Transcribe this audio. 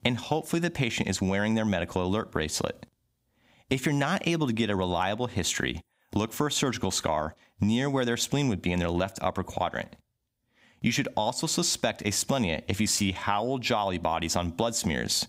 and hopefully the patient is wearing their medical alert bracelet. If you're not able to get a reliable history, look for a surgical scar near where their spleen would be in their left upper quadrant. You should also suspect asplenia if you see Howell Jolly Bodies on blood smears,